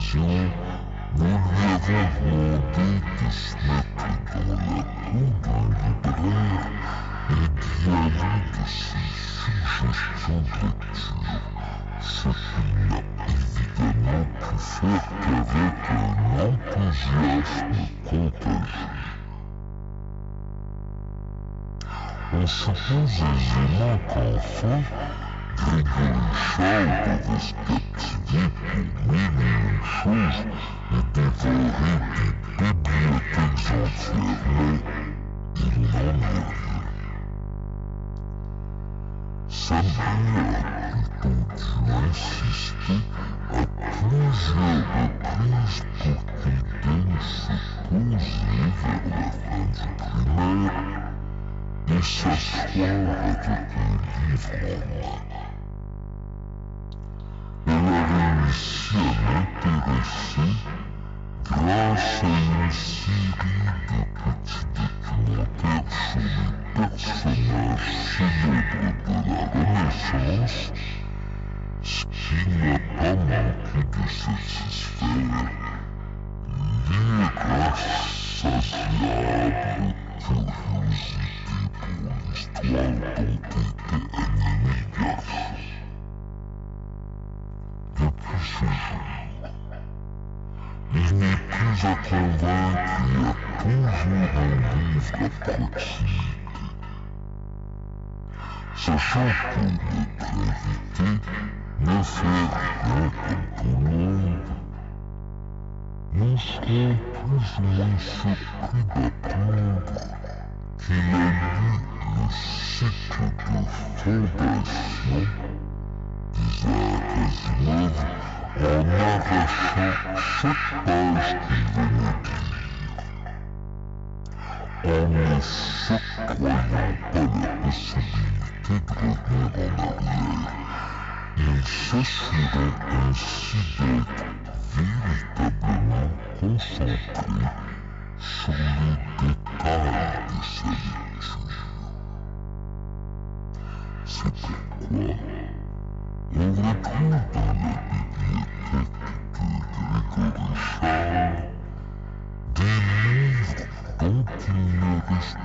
nous lui avons demandé de se mettre dans la peau d'un libraire et d'y aller de ses suggestions de lecture, ce qu'il n'a évidemment pu faire qu'avec un enthousiasme contagieux. On suppose aisément qu'enfant, Grégory Charles devait se captiver pour mille et une choses et dévorer des bibliothèques entières, mais il n'en est rien. Sa mère a plutôt dû insister à plusieurs reprises pour qu'il daigne se poser vers la fin du primaire et s'asseoir avec un livre en main. Elle a réussi à l'intéresser grâce à une série de petits documentaires sur les personnages célèbres de la Renaissance, ce qui n'a pas manqué de satisfaire. L'irassasiable curiosité pour l'histoire dont était animé le garçon. Depuis ce jour, il n'est plus à convaincre et a toujours un livre à proximité. Sachant que notre invité ne fait rien comme tout le monde, nous serons plus ou moins surpris d'apprendre qu'il a lu le cycle de fondation, disait Asimov, en arrachant chaque page qu'il venait de lire. En ne s'octroyant pas la possibilité de revenir en arrière, il s'assurait ainsi d'être véritablement concentré sur les détails de sa lecture. C'est pourquoi on retrouve dans la bibliothèque de Grégory Charles des livres dont il ne